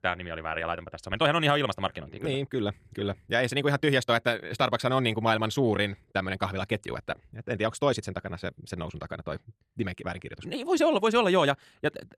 tämä nimi oli väärin ja laitanpa tästä someen. No toihan on ihan ilmasta markkinointia. Kyllä. Niin, kyllä, kyllä. Ja ei se kuin niinku ihan tyhjästä että Starbucks on niinku maailman suurin tämmöinen kahvilaketju, että, että en tiedä, onko toisit sen takana, se, sen nousun takana toi nimen väärinkirjoitus. Niin, voisi olla, voisi olla, joo. Ja, ja